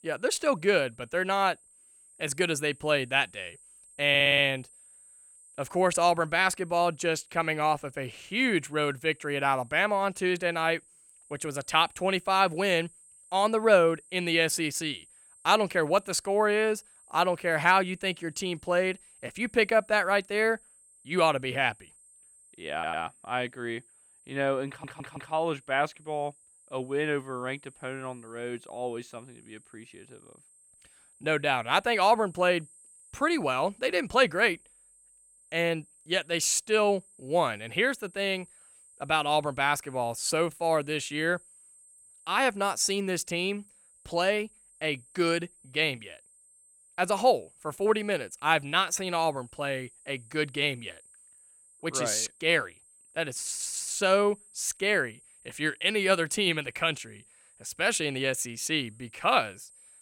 Yeah, they're still good, but they're not as good as they played that day. And of course, Auburn basketball just coming off of a huge road victory at Alabama on Tuesday night. Which was a top 25 win on the road in the SEC. I don't care what the score is. I don't care how you think your team played. If you pick up that right there, you ought to be happy. Yeah, I agree. You know, in college basketball, a win over a ranked opponent on the road is always something to be appreciative of. No doubt. I think Auburn played pretty well. They didn't play great, and yet they still won. And here's the thing about Auburn basketball so far this year. I have not seen this team play a good game yet. As a whole, for 40 minutes, I have not seen Auburn play a good game yet, which right. is scary. That is so scary if you're any other team in the country, especially in the SEC, because